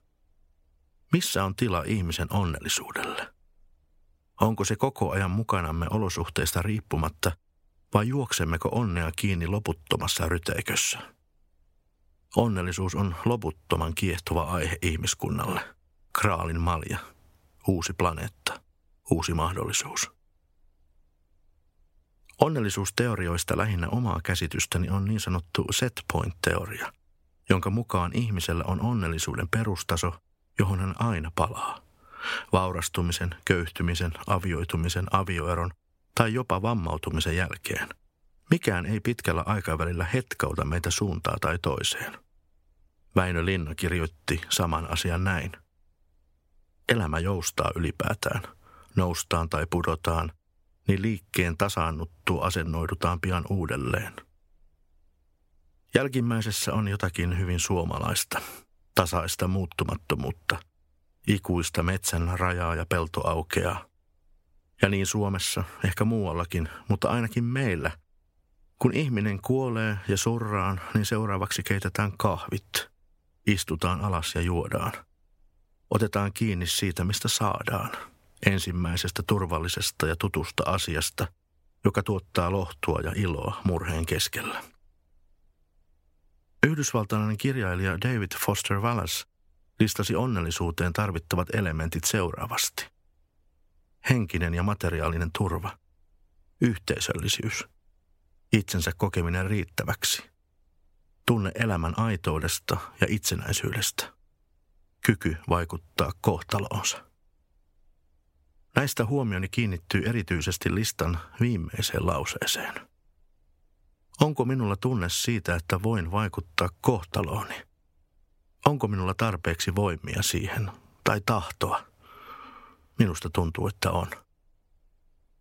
Missä on tila ihmisen onnellisuudelle? Onko se koko ajan mukanamme olosuhteista riippumatta, vai juoksemmeko onnea kiinni loputtomassa ryteikössä? Onnellisuus on loputtoman kiehtova aihe ihmiskunnalle. Kraalin malja, uusi planeetta, uusi mahdollisuus. Onnellisuusteorioista lähinnä omaa käsitystäni on niin sanottu setpoint-teoria, jonka mukaan ihmisellä on onnellisuuden perustaso – johon hän aina palaa. Vaurastumisen, köyhtymisen, avioitumisen, avioeron tai jopa vammautumisen jälkeen. Mikään ei pitkällä aikavälillä hetkauta meitä suuntaa tai toiseen. Väinö Linna kirjoitti saman asian näin. Elämä joustaa ylipäätään. Noustaan tai pudotaan, niin liikkeen tasaannuttuu asennoidutaan pian uudelleen. Jälkimmäisessä on jotakin hyvin suomalaista tasaista muuttumattomuutta, ikuista metsän rajaa ja peltoaukeaa. Ja niin Suomessa, ehkä muuallakin, mutta ainakin meillä. Kun ihminen kuolee ja surraan, niin seuraavaksi keitetään kahvit, istutaan alas ja juodaan. Otetaan kiinni siitä, mistä saadaan, ensimmäisestä turvallisesta ja tutusta asiasta, joka tuottaa lohtua ja iloa murheen keskellä. Yhdysvaltainen kirjailija David Foster Wallace listasi onnellisuuteen tarvittavat elementit seuraavasti. Henkinen ja materiaalinen turva. Yhteisöllisyys. Itsensä kokeminen riittäväksi. Tunne elämän aitoudesta ja itsenäisyydestä. Kyky vaikuttaa kohtaloonsa. Näistä huomioni kiinnittyy erityisesti listan viimeiseen lauseeseen. Onko minulla tunne siitä, että voin vaikuttaa kohtalooni? Onko minulla tarpeeksi voimia siihen tai tahtoa? Minusta tuntuu, että on.